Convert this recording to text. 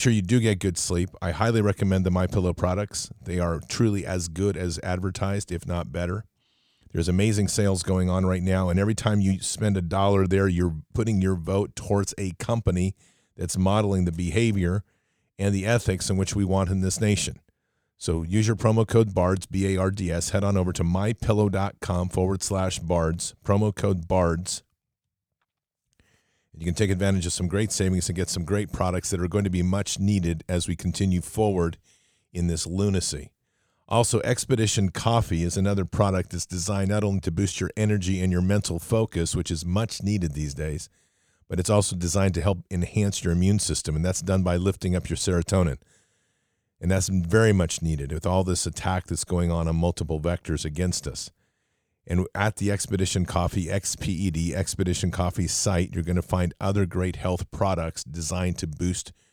you do get good sleep. I highly recommend the MyPillow products. They are truly as good as advertised, if not better. There's amazing sales going on right now. And every time you spend a dollar there, you're putting your vote towards a company that's modeling the behavior and the ethics in which we want in this nation. So, use your promo code BARDS, B A R D S. Head on over to mypillow.com forward slash BARDS, promo code BARDS. You can take advantage of some great savings and get some great products that are going to be much needed as we continue forward in this lunacy. Also, Expedition Coffee is another product that's designed not only to boost your energy and your mental focus, which is much needed these days, but it's also designed to help enhance your immune system, and that's done by lifting up your serotonin. And that's very much needed with all this attack that's going on on multiple vectors against us. And at the Expedition Coffee, X P E D, Expedition Coffee site, you're going to find other great health products designed to boost